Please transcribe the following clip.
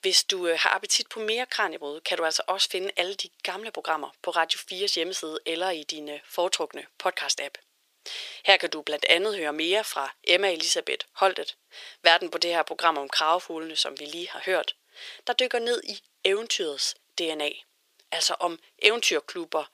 Hvis du har appetit på mere Kranjebryde, kan du altså også finde alle de gamle programmer på Radio 4's hjemmeside eller i dine foretrukne podcast-app. Her kan du blandt andet høre mere fra Emma Elisabeth Holtet, verden på det her program om kravfuglene, som vi lige har hørt, der dykker ned i eventyrets DNA. Altså om eventyrklubber,